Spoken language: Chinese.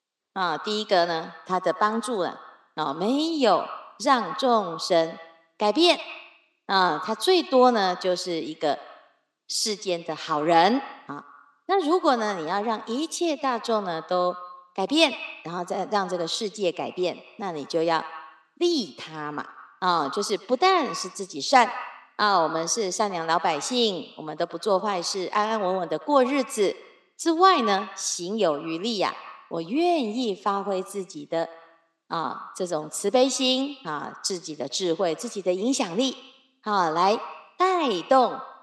啊？第一个呢，他的帮助了啊,啊，没有让众生改变啊，他最多呢就是一个世间的好人啊。那如果呢，你要让一切大众呢都改变？然后再让这个世界改变，那你就要利他嘛，啊，就是不但是自己善啊，我们是善良老百姓，我们都不做坏事，安安稳稳的过日子之外呢，行有余力呀、啊，我愿意发挥自己的啊这种慈悲心啊，自己的智慧，自己的影响力啊，来带动